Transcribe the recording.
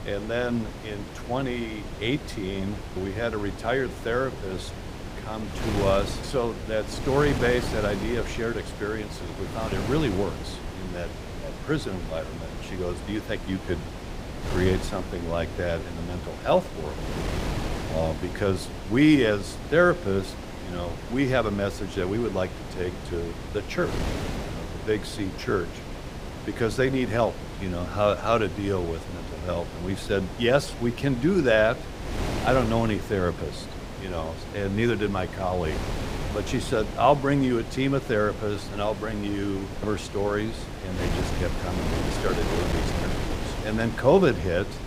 and then in 2018 we had a retired therapist come to us. So that story based that idea of shared experiences we found it really works in that in that prison environment. She goes, "Do you think you could Create something like that in the mental health world uh, because we, as therapists, you know, we have a message that we would like to take to the church, you know, the big C church, because they need help, you know, how, how to deal with mental health. And we said, yes, we can do that. I don't know any therapist, you know, and neither did my colleague. But she said, "I'll bring you a team of therapists, and I'll bring you her stories." And they just kept coming. We just started doing these interviews, and then COVID hit,